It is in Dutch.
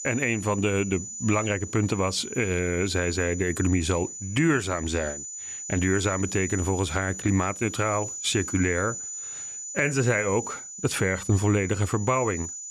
en een van de, de belangrijke punten was, uh, zij zei, de economie zal duurzaam zijn. En duurzaam betekenen volgens haar klimaatneutraal, circulair. En ze zei ook, het vergt een volledige verbouwing